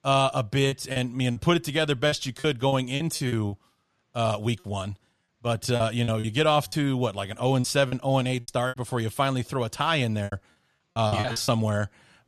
uh, a bit and you know put it together best you could going into uh, week one but uh, you know you get off to what like an 0 7 0-8 start before you finally throw a tie in there uh, yeah. somewhere